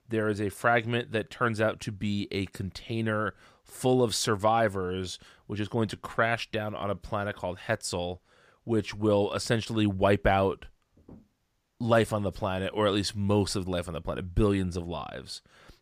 there is a fragment that turns out to be a container full of survivors which is going to crash down on a planet called hetzel which will essentially wipe out life on the planet or at least most of the life on the planet billions of lives